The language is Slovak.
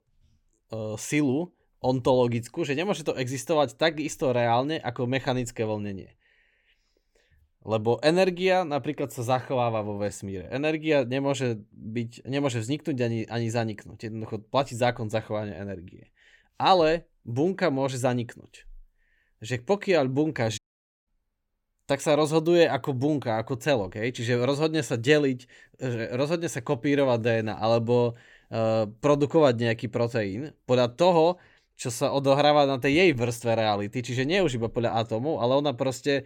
uh, silu ontologickú, že nemôže to existovať tak isto reálne, ako mechanické voľnenie. Lebo energia napríklad sa zachováva vo vesmíre. Energia nemôže, byť, nemôže vzniknúť ani, ani zaniknúť. Jednoducho platí zákon zachovania energie. Ale bunka môže zaniknúť. Že pokiaľ bunka žije tak sa rozhoduje ako bunka, ako celok. Čiže rozhodne sa deliť, že rozhodne sa kopírovať DNA alebo e, produkovať nejaký proteín podľa toho, čo sa odohráva na tej jej vrstve reality. Čiže nie už iba podľa atomu, ale ona proste